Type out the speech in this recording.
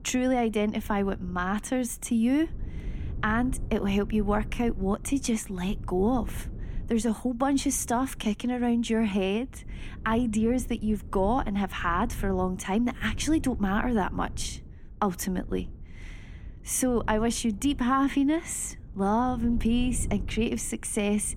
truly identify what matters to you and it will help you work out what to just let go of. There's a whole bunch of stuff kicking around your head, ideas that you've got and have had for a long time that actually don't matter that much. Ultimately. So I wish you deep happiness, love, and peace, and creative success